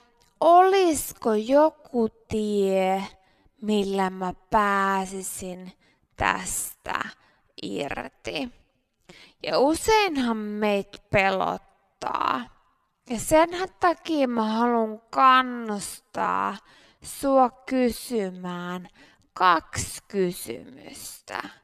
olisiko joku tie, millä mä pääsisin tästä irti. Ja useinhan meitä pelottaa. Ja senhän takia mä haluan kannustaa sinua kysymään kaksi kysymystä.